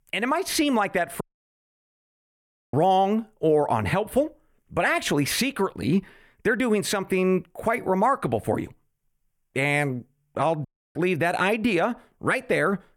And it might seem like that friend wrong or unhelpful, but actually, secretly, they're doing something quite remarkable for you. And I'll leave that idea right there